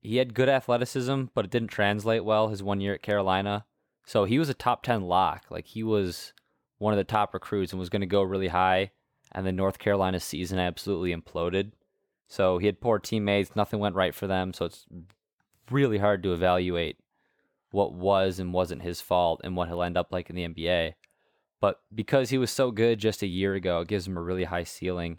he had good athleticism, but it didn't translate well his one year at Carolina. So he was a top 10 lock. Like he was one of the top recruits and was going to go really high. And the North Carolina season absolutely imploded. So he had poor teammates, nothing went right for them. So it's really hard to evaluate what was and wasn't his fault and what he'll end up like in the NBA. But because he was so good just a year ago, it gives him a really high ceiling